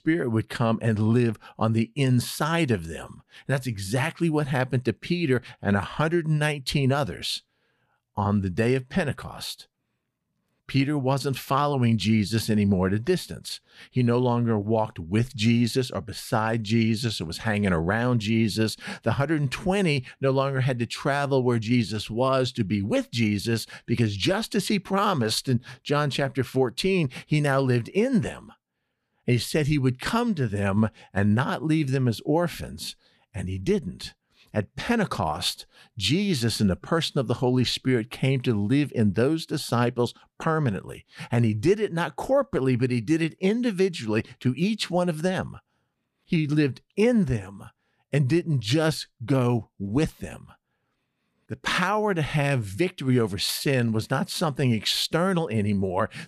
would come and live on the inside of them. And that's exactly what happened to Peter and 119 others on the day of Pentecost. Peter wasn't following Jesus anymore at a distance. He no longer walked with Jesus or beside Jesus or was hanging around Jesus. The 120 no longer had to travel where Jesus was to be with Jesus because, just as he promised in John chapter 14, he now lived in them. He said he would come to them and not leave them as orphans, and he didn't. At Pentecost, Jesus in the person of the Holy Spirit came to live in those disciples permanently. And he did it not corporately, but he did it individually to each one of them. He lived in them and didn't just go with them. The power to have victory over sin was not something external anymore